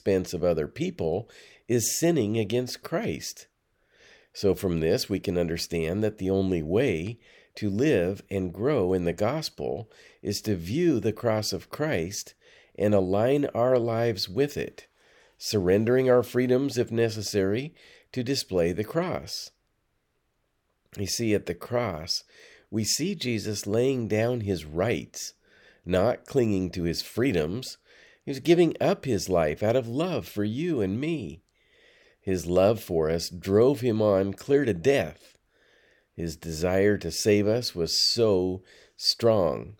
of other people is sinning against Christ. So, from this, we can understand that the only way to live and grow in the gospel is to view the cross of Christ and align our lives with it, surrendering our freedoms if necessary to display the cross. You see, at the cross, we see Jesus laying down his rights, not clinging to his freedoms. He was giving up his life out of love for you and me his love for us drove him on clear to death his desire to save us was so strong